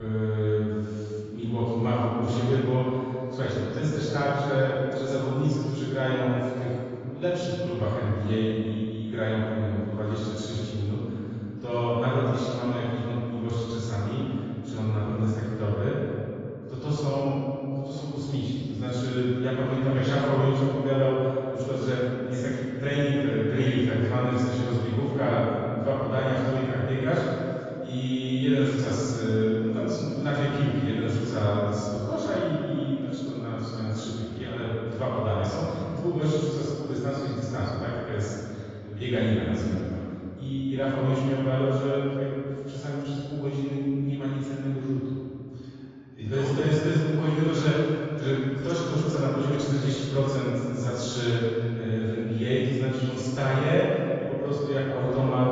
y, w. Milwaukee ma wokół siebie, bo słuchajcie, no to jest też tak, że, że zawodnicy, którzy grają w tych no, lepszych klubach NBA i, i grają po, nie wiem, po 20-30 minut, to nawet jeśli mamy jakieś wątpliwości czasami, czy on na pewno jest taki dobry, to to są, to, to są kosmici. To znaczy ja pamiętam, jak znaczy... Rafał Juć opowiadał na przykład, że jest taki trening, drillik tak zwany, w sensie rozbiegówka, dwa podania, w trójkach biegasz i jeden rzuca z, no tam są na dwie piłki, jeden rzuca z kosza i, i, znaczy to na, w sumie na trzy piłki, ale dwa podania są i dwóch gości rzuca z pół dystansu i z dystansu, tak? Taka jest bieganina, nazwijmy to. I, i Rafał już mi opowiadał, że czasami przez pół godziny nie ma niecelnego rzutu. I to, to jest chodźmy to, jest, to, jest, mi to że, że ktoś, kto rzuca na poziomie 40% za trzy W NBA, to znaczy, że on staje i po prostu jak